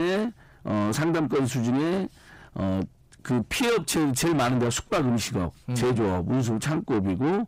어, 상담권 수중에 어, 그 피해업체 제일 많은 데가 숙박 음식업, 제조업, 운수 음. 창고업이고